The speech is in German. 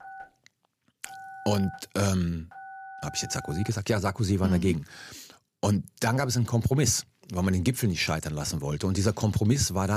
Und... Ähm, habe ich jetzt Sarkozy gesagt? Ja, Sarkozy war dagegen. Mhm. Und dann gab es einen Kompromiss, weil man den Gipfel nicht scheitern lassen wollte. Und dieser Kompromiss war